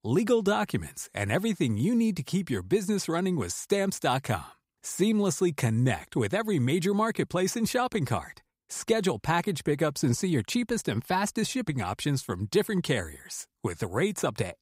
legal documents, and everything you need to keep your business running with Stamps.com seamlessly connect with every major marketplace and shopping cart. Schedule package pickups and see your cheapest and fastest shipping options from different carriers. With rates up to